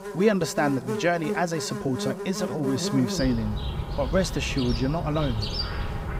We understand that the journey as a supporter isn't always smooth sailing, but rest assured you're not alone.